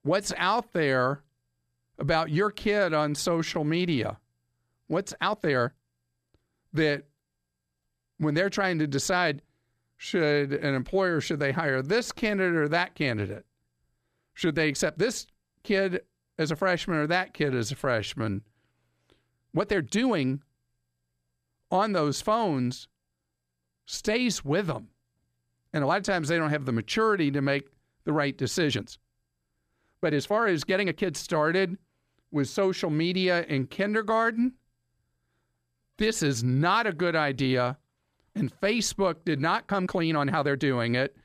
what's out there about your kid on social media, what's out there that when they're trying to decide should an employer, should they hire this candidate or that candidate, should they accept this kid as a freshman or that kid as a freshman, what they're doing on those phones, stays with them and a lot of times they don't have the maturity to make the right decisions but as far as getting a kid started with social media in kindergarten this is not a good idea and facebook did not come clean on how they're doing it